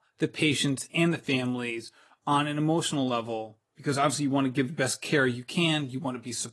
the patients and the families on an emotional level because obviously you want to give the best care you can you want to be